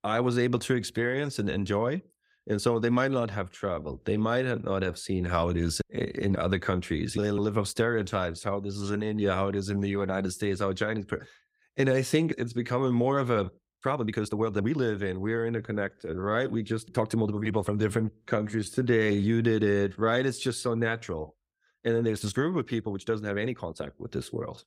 I was able to experience and enjoy. And so they might not have traveled. They might have not have seen how it is in other countries. They live off stereotypes, how this is in India, how it is in the United States, how Chinese. And I think it's becoming more of a problem because the world that we live in, we're interconnected, right? We just talk to multiple people from different countries today. You did it, right? It's just so natural. And then there's this group of people which doesn't have any contact with this world